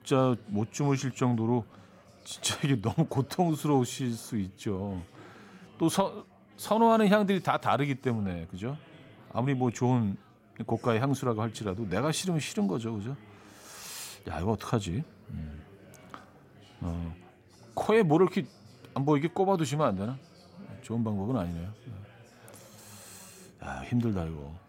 자, 못 주무실 정도로 진짜 이게 너무 고통스러우실 수 있죠. 또 서, 선호하는 향들이 다 다르기 때문에, 그죠? 아무리 뭐 좋은 고가의 향수라고 할지라도 내가 싫으면 싫은 거죠, 그죠? 야, 이거 어떡하지? 음. 어, 코에 뭐를 이안 보이게 뭐 꼽아 두시면 안 되나? 좋은 방법은 아니네. 요 아, 힘들다, 이거.